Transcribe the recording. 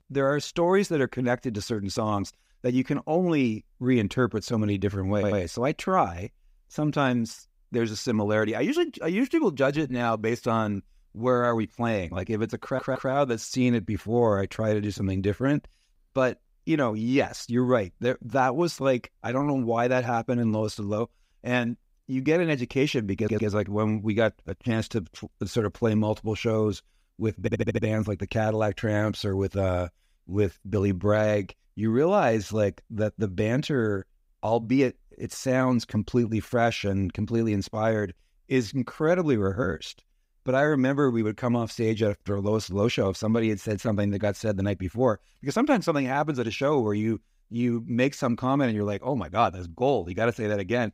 there are stories that are connected to certain songs. That you can only reinterpret so many different ways. So I try. Sometimes there's a similarity. I usually, I usually will judge it now based on where are we playing. Like if it's a crowd that's seen it before, I try to do something different. But you know, yes, you're right. There, that was like I don't know why that happened in Lowest and Low, and you get an education because like when we got a chance to sort of play multiple shows with bands like the Cadillac Tramps or with uh with Billy Bragg. You realize, like, that the banter, albeit it sounds completely fresh and completely inspired, is incredibly rehearsed. But I remember we would come off stage after a lowest low show if somebody had said something that got said the night before, because sometimes something happens at a show where you you make some comment and you're like, oh my god, that's gold! You got to say that again.